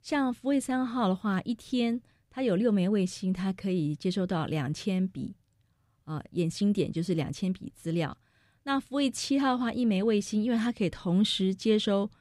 像福卫三号的话，一天它有六枚卫星，它可以接收到两千笔啊、呃，眼心点就是两千笔资料。那福卫七号的话，一枚卫星，因为它可以同时接收。